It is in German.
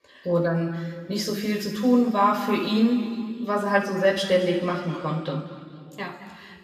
Wo dann nicht so viel zu tun war für ihn, was er halt so selbstständig machen konnte. Ja.